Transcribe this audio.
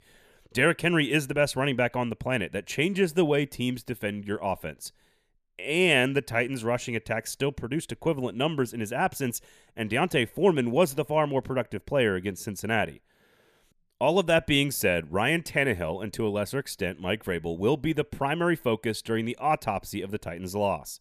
Derrick Henry is the best running back on the planet that changes the way teams defend your offense. And the Titans' rushing attacks still produced equivalent numbers in his absence, and Deontay Foreman was the far more productive player against Cincinnati. All of that being said, Ryan Tannehill, and to a lesser extent, Mike Vrabel, will be the primary focus during the autopsy of the Titans' loss.